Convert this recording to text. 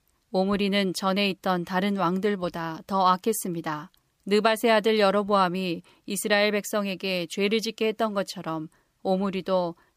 오므리는 전에 있던 다른 왕들보다 더 악했습니다. 느바세 아들 여로보암이 이스라엘 백성에게 죄를 짓게 했던 것처럼 오므리도